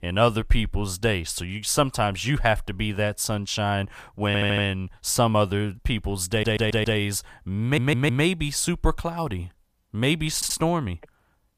in other people's days. So you sometimes you have to be that sunshine when some other people's days may be super cloudy, maybe stormy.